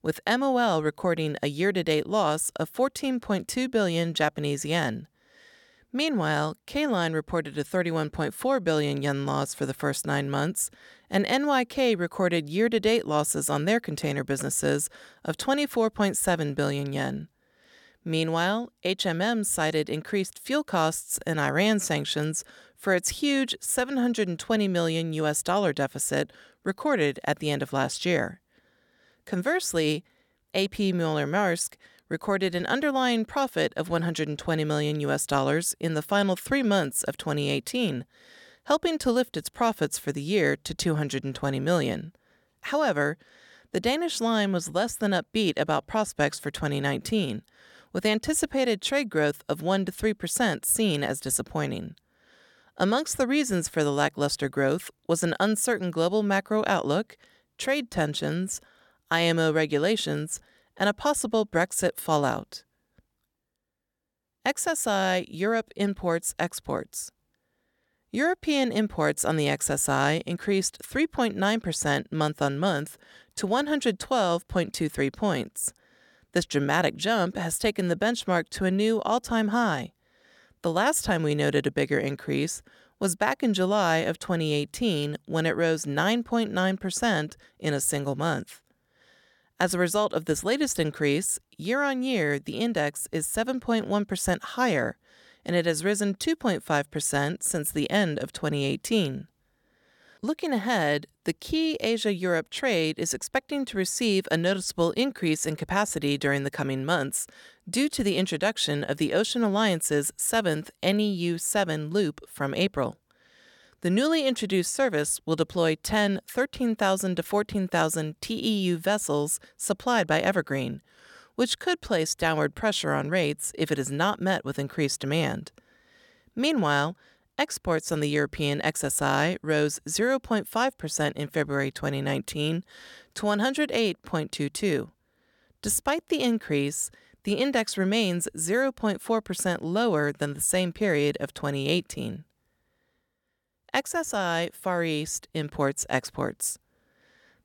with MOL recording a year to date loss of 14.2 billion Japanese yen. Meanwhile, K-Line reported a 31.4 billion yen loss for the first nine months, and NYK recorded year-to-date losses on their container businesses of 24.7 billion yen. Meanwhile, HMM cited increased fuel costs and Iran sanctions for its huge 720 million US dollar deficit recorded at the end of last year. Conversely, AP Mueller Maersk recorded an underlying profit of 120 million US dollars in the final three months of 2018, helping to lift its profits for the year to 220 million. However, the Danish line was less than upbeat about prospects for 2019, with anticipated trade growth of 1 to 3 percent seen as disappointing. Amongst the reasons for the lackluster growth was an uncertain global macro outlook, trade tensions, IMO regulations, and a possible Brexit fallout. XSI Europe Imports Exports European imports on the XSI increased 3.9% month on month to 112.23 points. This dramatic jump has taken the benchmark to a new all time high. The last time we noted a bigger increase was back in July of 2018 when it rose 9.9% in a single month. As a result of this latest increase, year on year the index is 7.1% higher, and it has risen 2.5% since the end of 2018. Looking ahead, the key Asia-Europe trade is expecting to receive a noticeable increase in capacity during the coming months due to the introduction of the Ocean Alliance's seventh NEU7 loop from April. The newly introduced service will deploy 10 13,000 to 14,000 TEU vessels supplied by Evergreen, which could place downward pressure on rates if it is not met with increased demand. Meanwhile, exports on the European XSI rose 0.5% in February 2019 to 108.22. Despite the increase, the index remains 0.4% lower than the same period of 2018. XSI Far East Imports Exports.